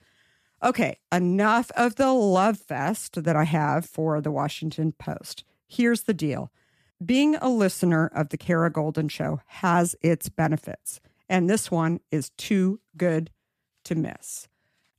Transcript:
okay enough of the love fest that i have for the washington post here's the deal being a listener of the kara golden show has its benefits and this one is too good to miss